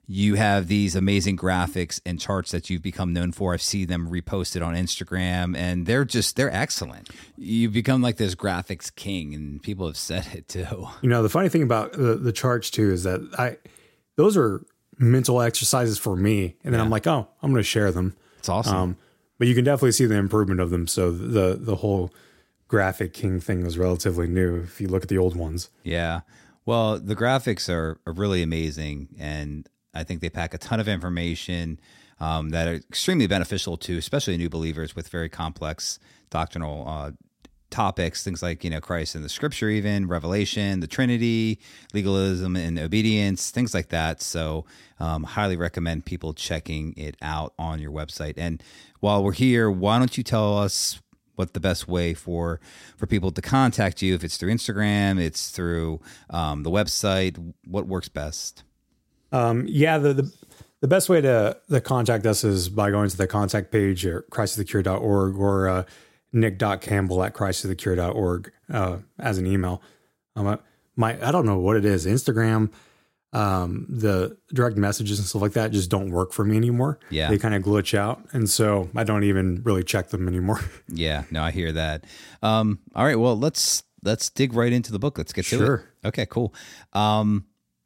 you have these amazing graphics and charts that you've become known for. I've seen them reposted on Instagram and they're just, they're excellent. You've become like this graphics King and people have said it too. You know, the funny thing about the, the charts too, is that I, those are mental exercises for me. And yeah. then I'm like, Oh, I'm going to share them. It's awesome. Um, but you can definitely see the improvement of them. So the the whole graphic king thing is relatively new. If you look at the old ones, yeah. Well, the graphics are really amazing, and I think they pack a ton of information um, that are extremely beneficial to, especially new believers with very complex doctrinal. Uh, Topics, things like you know, Christ and the Scripture, even Revelation, the Trinity, legalism and obedience, things like that. So, um, highly recommend people checking it out on your website. And while we're here, why don't you tell us what the best way for for people to contact you? If it's through Instagram, it's through um, the website. What works best? Um, Yeah, the, the the best way to to contact us is by going to the contact page at crisis, dot org or nick.campbell at ChristOfTheCure cure.org uh, as an email. Um, my I don't know what it is. Instagram, um, the direct messages and stuff like that just don't work for me anymore. Yeah, they kind of glitch out, and so I don't even really check them anymore. Yeah, no, I hear that. Um, all right, well let's let's dig right into the book. Let's get sure. to it. Sure. Okay. Cool. Um,